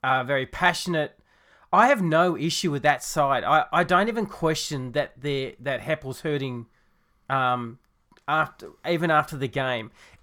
Uh, very passionate. I have no issue with that side. I, I don't even question that that Heppel's hurting um, after even after the game.